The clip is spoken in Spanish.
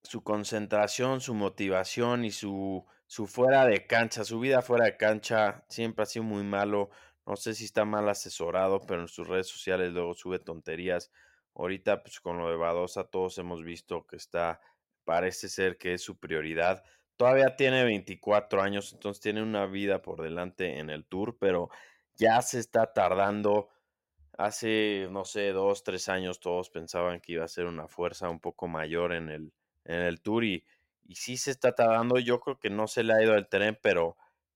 Su concentración, su motivación y su, su fuera de cancha, su vida fuera de cancha, siempre ha sido muy malo. No sé si está mal asesorado, pero en sus redes sociales luego sube tonterías. Ahorita, pues con lo de Badosa, todos hemos visto que está, parece ser que es su prioridad. Todavía tiene 24 años, entonces tiene una vida por delante en el tour, pero ya se está tardando. Hace, no sé, dos, tres años, todos pensaban que iba a ser una fuerza un poco mayor en el... En el Tour y, y si sí se está tardando, yo creo que no se le ha ido el tren, pero